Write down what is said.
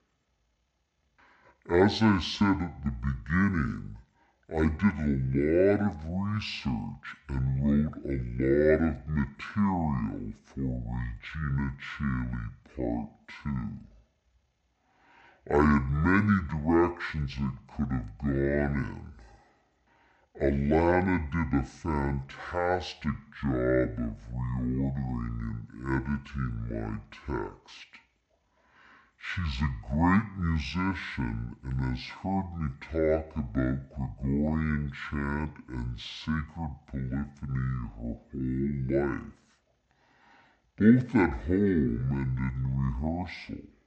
As I said at the beginning, I did a lot of research and wrote a lot of material for Regina Chaley Part 2 i had many directions it could have gone in alana did a fantastic job of reordering and editing my text she's a great musician and has heard me talk about gregorian chant and sacred polyphony her whole life both at home and in rehearsal